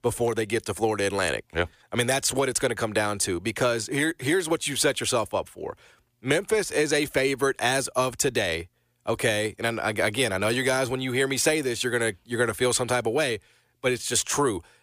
before they get to Florida Atlantic. Yeah. I mean that's what it's going to come down to. Because here here's what you set yourself up for: Memphis is a favorite as of today. Okay, and I, again, I know you guys when you hear me say this, you're gonna you're gonna feel some type of way, but it's just true.